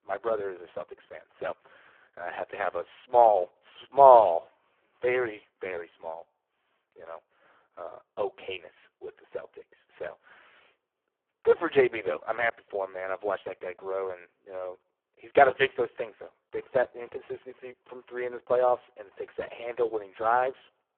My brother is a Celtics fan, so I have to have a small, small, very, very small, you know, uh, okayness with the Celtics. So good for JB, though. I'm happy for him, man. I've watched that guy grow, and you know, he's got to fix those things, though. Fix that inconsistency from three in the playoffs, and fix that handle when he drives.